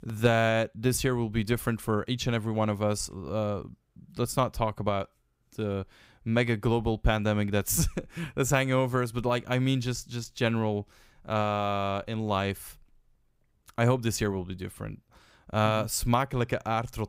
that this year will be different for each and every one of us. Uh, let's not talk about the mega global pandemic that's that's hanging over us, but like I mean just just general uh, in life. I hope this year will be different. Uh a